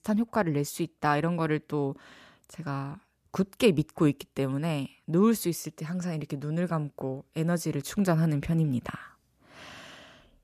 효과를 낼수 있다. 이런 거를 또 제가 굳게 믿고 있기 때문에 누울 수 있을 때 항상 이렇게 눈을 감고 에너지를 충전하는 편입니다.